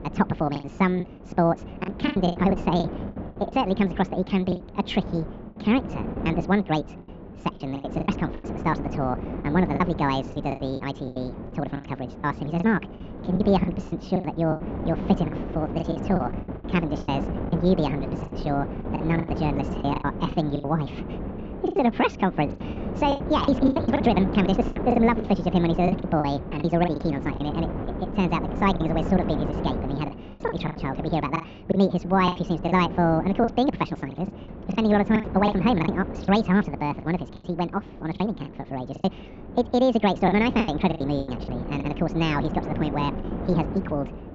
a top performer in some sports and Cavendish, I would say, it certainly comes across that he can be a tricky character. And this one great section, it's a press conference at the start of the tour, and one of the lovely guys who does the ITV Tour de France coverage asks him, He says, Mark, can you be hundred percent sure that you're you're fit enough for this year's tour, and Cavendish says, "Can you be a hundred percent sure that none of the journalists here are effing your wife?" this is at a press conference, so yeah, he's he's he's very driven. Cavendish, there's some there's some lovely footage of him when he's a little boy, and he's already keen on cycling, and it. And it it, it turns out that cycling has always sort of been his escape, and he had a slightly troubled childhood. We hear about that. We meet his wife, who seems delightful. And of course, being a professional cyclist, you're spending a lot of time away from home. And I think straight after the birth of one of his kids, he went off on a training camp for, for ages. So it, it is a great story. I I found it incredibly moving, actually. And, and of course, now he's got to the point where he has equaled